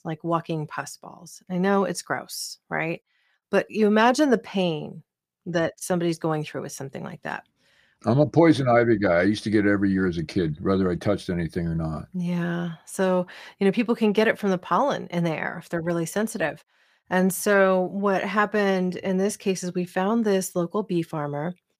like walking pus balls. I know it's gross, right? But you imagine the pain that somebody's going through with something like that. I'm a poison ivy guy. I used to get it every year as a kid, whether I touched anything or not. Yeah. So, you know, people can get it from the pollen in the air if they're really sensitive. And so, what happened in this case is we found this local bee farmer